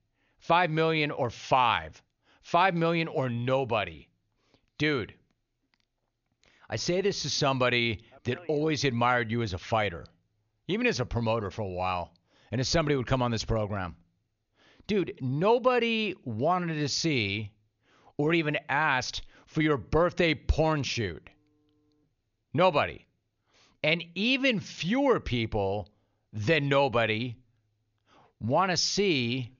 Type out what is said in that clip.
Five million or five. Five million or nobody. Dude, I say this to somebody that always admired you as a fighter, even as a promoter for a while, and as somebody who would come on this program. Dude, nobody wanted to see or even asked for your birthday porn shoot. Nobody. And even fewer people than nobody want to see